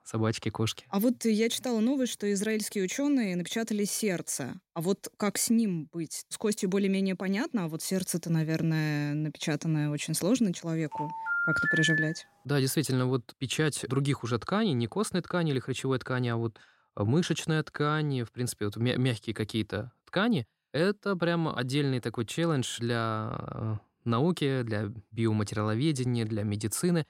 собачки, кошки. А вот я читала новость, что израильские ученые напечатали сердце. А вот как с ним быть? С костью более-менее понятно, а вот сердце-то, наверное, напечатанное очень сложно человеку как-то приживлять. Да, действительно, вот печать других уже тканей, не костной ткани или хрящевой ткани, а вот мышечная ткань, и, в принципе, вот мя- мягкие какие-то ткани, это прямо отдельный такой челлендж для науки, для биоматериаловедения, для медицины,